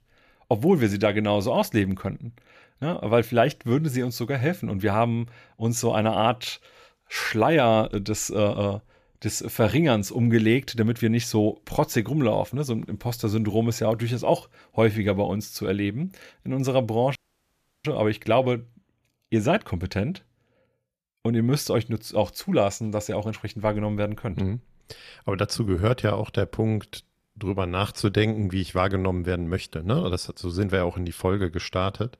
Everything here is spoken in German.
Obwohl wir sie da genauso ausleben könnten. Ja, weil vielleicht würden sie uns sogar helfen. Und wir haben uns so eine Art Schleier des, äh, des Verringerns umgelegt, damit wir nicht so protzig rumlaufen. So ein Imposter-Syndrom ist ja auch durchaus auch häufiger bei uns zu erleben in unserer Branche. Aber ich glaube, ihr seid kompetent und ihr müsst euch nur auch zulassen, dass ihr auch entsprechend wahrgenommen werden könnt. Mhm. Aber dazu gehört ja auch der Punkt, darüber nachzudenken, wie ich wahrgenommen werden möchte. Ne? Das hat, so sind wir ja auch in die Folge gestartet.